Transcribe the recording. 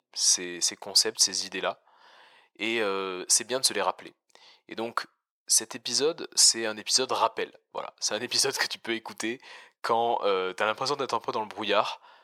ces, ces concepts, ces idées-là. Et euh, c'est bien de se les rappeler. Et donc, cet épisode, c'est un épisode rappel. Voilà. C'est un épisode que tu peux écouter quand euh, tu as l'impression d'être un peu dans le brouillard,